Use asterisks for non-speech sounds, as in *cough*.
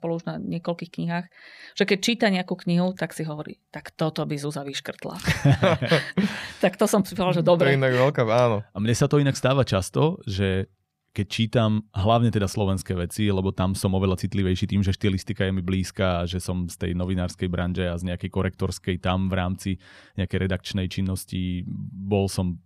už na niekoľkých knihách, že keď číta nejakú knihu, tak si hovorí, tak toto by Zúza vyškrtla. *súdňa* tak to som si povedal, že dobre. veľká, áno. A mne sa to inak stáva často, že keď čítam hlavne teda slovenské veci, lebo tam som oveľa citlivejší tým, že štilistika je mi blízka, že som z tej novinárskej branže a z nejakej korektorskej tam v rámci nejakej redakčnej činnosti bol som